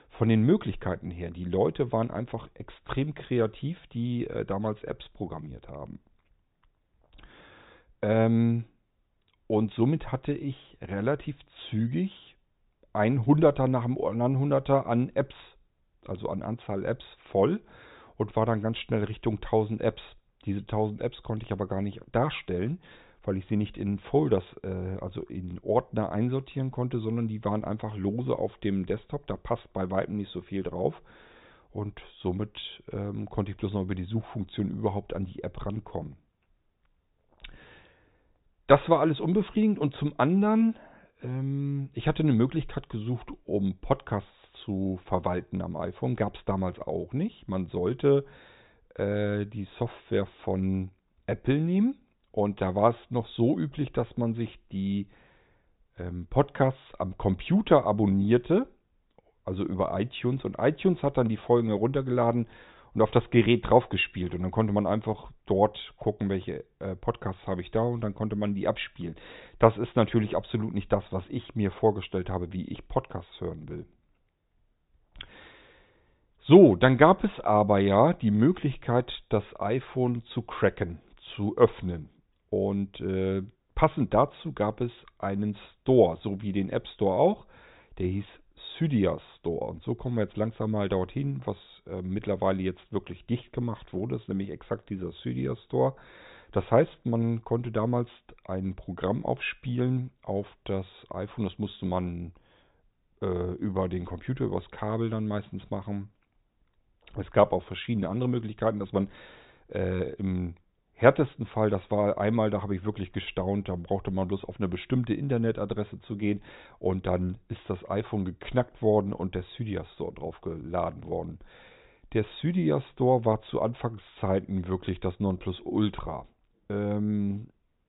von den Möglichkeiten her. Die Leute waren einfach extrem kreativ, die äh, damals Apps programmiert haben. Ähm, und somit hatte ich relativ zügig ein Hunderter nach einem Ohren Hunderter an Apps, also an Anzahl Apps voll und war dann ganz schnell Richtung 1000 Apps. Diese 1000 Apps konnte ich aber gar nicht darstellen, weil ich sie nicht in Folders, äh, also in Ordner einsortieren konnte, sondern die waren einfach lose auf dem Desktop. Da passt bei weitem nicht so viel drauf. Und somit ähm, konnte ich bloß noch über die Suchfunktion überhaupt an die App rankommen. Das war alles unbefriedigend. Und zum anderen, ähm, ich hatte eine Möglichkeit gesucht, um Podcasts zu verwalten am iPhone. Gab es damals auch nicht. Man sollte äh, die Software von Apple nehmen. Und da war es noch so üblich, dass man sich die ähm, Podcasts am Computer abonnierte, also über iTunes. Und iTunes hat dann die Folgen heruntergeladen und auf das Gerät draufgespielt. Und dann konnte man einfach dort gucken, welche äh, Podcasts habe ich da, und dann konnte man die abspielen. Das ist natürlich absolut nicht das, was ich mir vorgestellt habe, wie ich Podcasts hören will. So, dann gab es aber ja die Möglichkeit, das iPhone zu cracken, zu öffnen. Und äh, passend dazu gab es einen Store, so wie den App Store auch, der hieß Cydia Store. Und so kommen wir jetzt langsam mal dorthin, was äh, mittlerweile jetzt wirklich dicht gemacht wurde, ist nämlich exakt dieser Cydia Store. Das heißt, man konnte damals ein Programm aufspielen auf das iPhone, das musste man äh, über den Computer, übers Kabel dann meistens machen. Es gab auch verschiedene andere Möglichkeiten, dass man... Äh, im Härtesten Fall, das war einmal, da habe ich wirklich gestaunt. Da brauchte man bloß auf eine bestimmte Internetadresse zu gehen und dann ist das iPhone geknackt worden und der Cydia Store draufgeladen worden. Der Cydia Store war zu Anfangszeiten wirklich das NonplusUltra. Ähm,